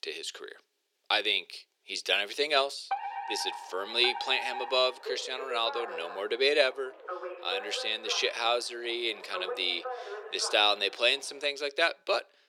to his career. I think he's done everything else. This would firmly plant him above Cristiano Ronaldo. No more debate ever. I understand the shithousery and kind of the the style and they play in some things like that, but